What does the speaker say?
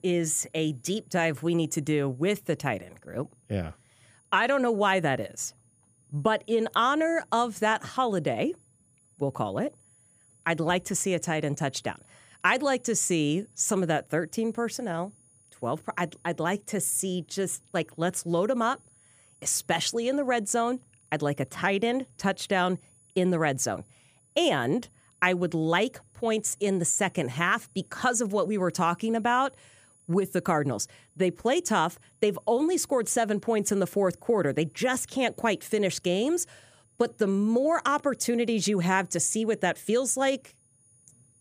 is a deep dive we need to do with the tight end group. Yeah, I don't know why that is. But in honor of that holiday, we'll call it, I'd like to see a tight end touchdown. I'd like to see some of that 13 personnel, 12. I'd, I'd like to see just like, let's load them up, especially in the red zone. I'd like a tight end touchdown in the red zone. And I would like points in the second half because of what we were talking about. With the Cardinals. They play tough. They've only scored seven points in the fourth quarter. They just can't quite finish games. But the more opportunities you have to see what that feels like,